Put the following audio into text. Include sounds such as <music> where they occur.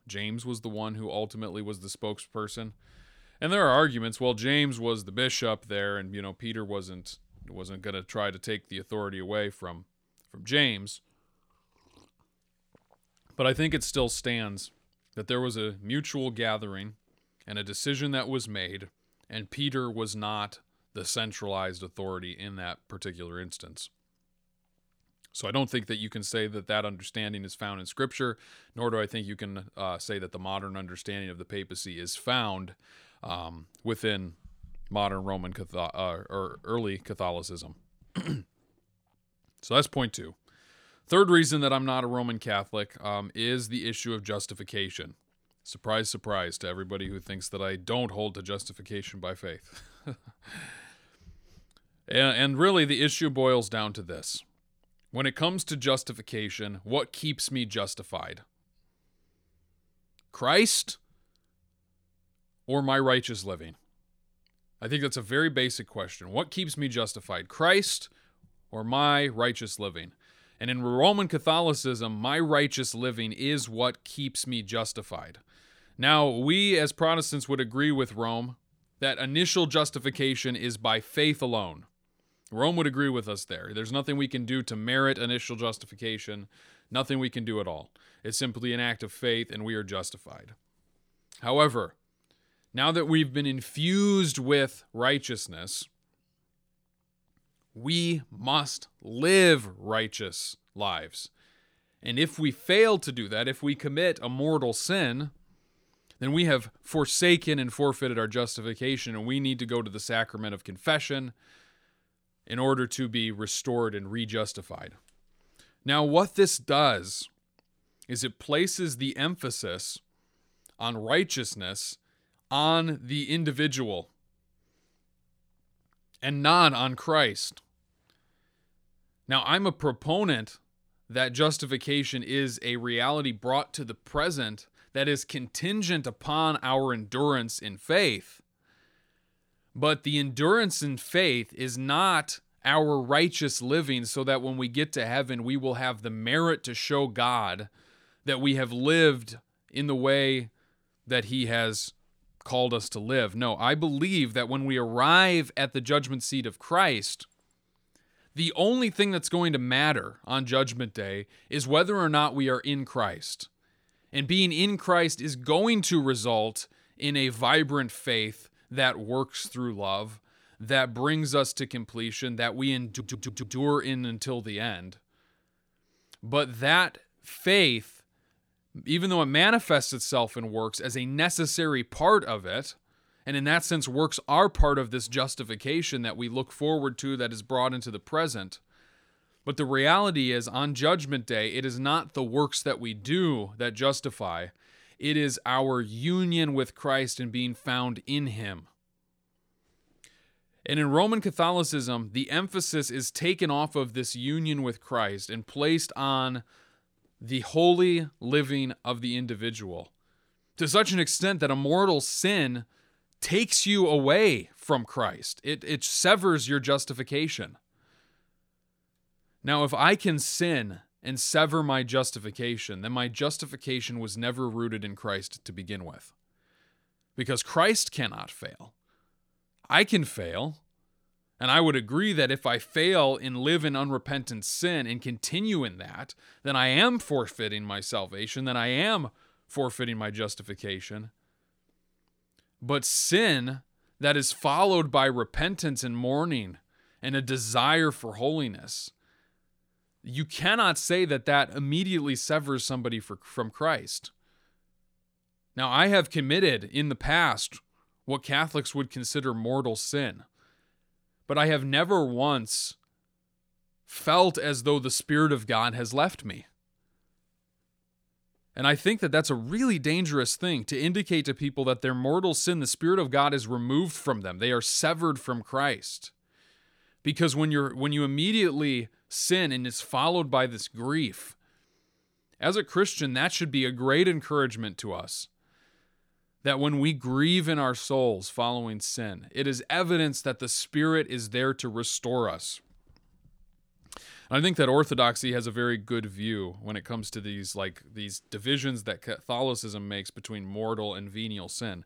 James was the one who ultimately was the spokesperson. And there are arguments. Well, James was the bishop there, and you know, Peter wasn't. It wasn't going to try to take the authority away from, from James. But I think it still stands that there was a mutual gathering, and a decision that was made, and Peter was not the centralized authority in that particular instance. So I don't think that you can say that that understanding is found in Scripture. Nor do I think you can uh, say that the modern understanding of the papacy is found um, within. Modern Roman Catholic uh, or early Catholicism. <clears throat> so that's point two. Third reason that I'm not a Roman Catholic um, is the issue of justification. Surprise, surprise to everybody who thinks that I don't hold to justification by faith. <laughs> and, and really, the issue boils down to this when it comes to justification, what keeps me justified? Christ or my righteous living? I think that's a very basic question. What keeps me justified, Christ or my righteous living? And in Roman Catholicism, my righteous living is what keeps me justified. Now, we as Protestants would agree with Rome that initial justification is by faith alone. Rome would agree with us there. There's nothing we can do to merit initial justification, nothing we can do at all. It's simply an act of faith and we are justified. However, now that we've been infused with righteousness, we must live righteous lives. And if we fail to do that, if we commit a mortal sin, then we have forsaken and forfeited our justification and we need to go to the sacrament of confession in order to be restored and rejustified. Now what this does is it places the emphasis on righteousness on the individual and not on Christ. Now, I'm a proponent that justification is a reality brought to the present that is contingent upon our endurance in faith, but the endurance in faith is not our righteous living, so that when we get to heaven, we will have the merit to show God that we have lived in the way that He has. Called us to live. No, I believe that when we arrive at the judgment seat of Christ, the only thing that's going to matter on judgment day is whether or not we are in Christ. And being in Christ is going to result in a vibrant faith that works through love, that brings us to completion, that we endure in until the end. But that faith, even though it manifests itself in works as a necessary part of it, and in that sense works are part of this justification that we look forward to that is brought into the present but the reality is on judgment day it is not the works that we do that justify it is our union with Christ and being found in him and in roman catholicism the emphasis is taken off of this union with christ and placed on the holy living of the individual to such an extent that a mortal sin Takes you away from Christ. It, it severs your justification. Now, if I can sin and sever my justification, then my justification was never rooted in Christ to begin with. Because Christ cannot fail. I can fail. And I would agree that if I fail in live in unrepentant sin and continue in that, then I am forfeiting my salvation, then I am forfeiting my justification. But sin that is followed by repentance and mourning and a desire for holiness, you cannot say that that immediately severs somebody for, from Christ. Now, I have committed in the past what Catholics would consider mortal sin, but I have never once felt as though the Spirit of God has left me and i think that that's a really dangerous thing to indicate to people that their mortal sin the spirit of god is removed from them they are severed from christ because when you when you immediately sin and it's followed by this grief as a christian that should be a great encouragement to us that when we grieve in our souls following sin it is evidence that the spirit is there to restore us I think that orthodoxy has a very good view when it comes to these like these divisions that Catholicism makes between mortal and venial sin.